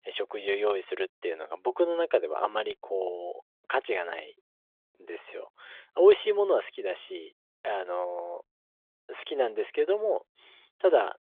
食事を用意するっていうのが僕の中ではあまりこう価値がないんですよ。美味しいものは好きだしあの好きなんですけどもただ